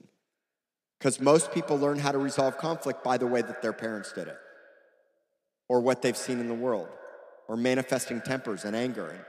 because most people learn how to resolve conflict by the way that their parents did it or what they've seen in the world or manifesting tempers and anger and